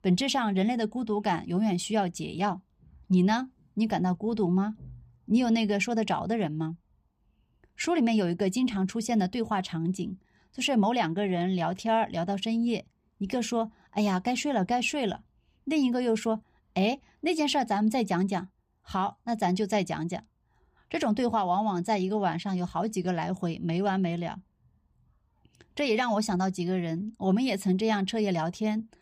本质上，人类的孤独感永远需要解药。你呢？你感到孤独吗？你有那个说得着的人吗？书里面有一个经常出现的对话场景，就是某两个人聊天聊到深夜，一个说：“哎呀，该睡了，该睡了。”另一个又说：“哎，那件事咱们再讲讲。”好，那咱就再讲讲。这种对话往往在一个晚上有好几个来回，没完没了。这也让我想到几个人，我们也曾这样彻夜聊天